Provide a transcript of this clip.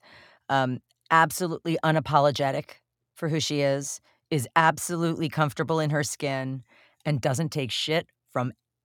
um absolutely unapologetic for who she is, is absolutely comfortable in her skin, and doesn't take shit from